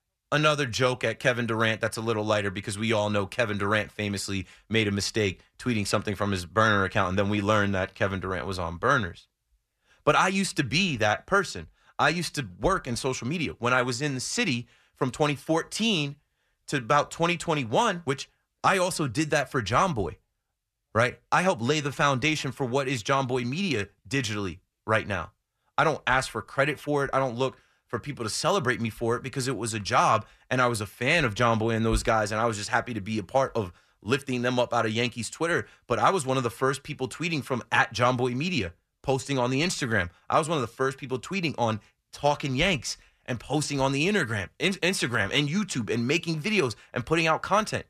Another joke at Kevin Durant that's a little lighter because we all know Kevin Durant famously made a mistake tweeting something from his burner account. And then we learned that Kevin Durant was on burners. But I used to be that person. I used to work in social media when I was in the city from 2014 to about 2021, which I also did that for John Boy, right? I helped lay the foundation for what is John Boy media digitally right now. I don't ask for credit for it. I don't look for people to celebrate me for it because it was a job and i was a fan of john boy and those guys and i was just happy to be a part of lifting them up out of yankees twitter but i was one of the first people tweeting from at john boy media posting on the instagram i was one of the first people tweeting on talking yanks and posting on the instagram and youtube and making videos and putting out content